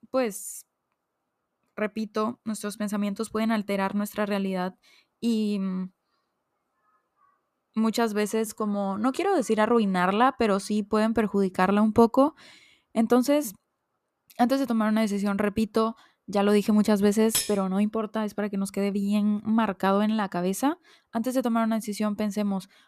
pues, repito, nuestros pensamientos pueden alterar nuestra realidad y muchas veces como, no quiero decir arruinarla, pero sí pueden perjudicarla un poco. Entonces, antes de tomar una decisión, repito, ya lo dije muchas veces, pero no importa, es para que nos quede bien marcado en la cabeza. Antes de tomar una decisión, pensemos,